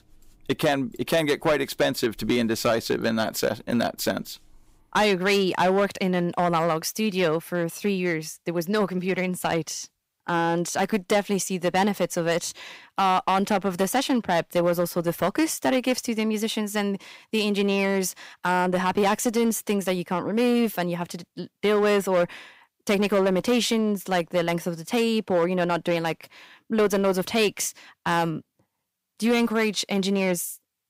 It can, it can get quite expensive to be indecisive in that, se- in that sense. I agree. I worked in an analog studio for three years. There was no computer in sight, and I could definitely see the benefits of it. Uh, on top of the session prep, there was also the focus that it gives to the musicians and the engineers, and uh, the happy accidents—things that you can't remove and you have to d- deal with—or technical limitations like the length of the tape or you know not doing like loads and loads of takes. Um, do you encourage engineers